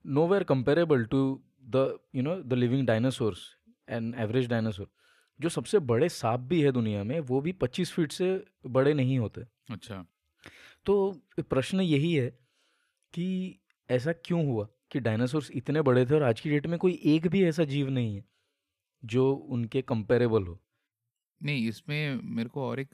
know where comparable to the you know the living dinosaurs and average dinosaur जो सबसे बड़े सांप भी है दुनिया में वो भी पच्चीस फीट से बड़े नहीं होते अच्छा तो प्रश्न यही है कि ऐसा क्यों हुआ कि डायनासोर इतने बड़े थे और आज की डेट में कोई एक भी ऐसा जीव नहीं है जो उनके कंपैरेबल हो नहीं इसमें मेरे को और एक